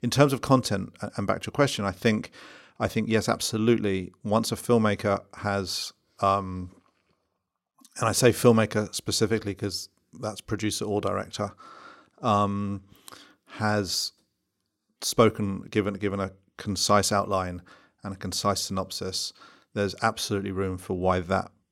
In terms of content, and back to your question, I think, I think yes, absolutely. Once a filmmaker has, um, and I say filmmaker specifically because that's producer or director, um, has spoken given given a concise outline. And a concise synopsis. There's absolutely room for why that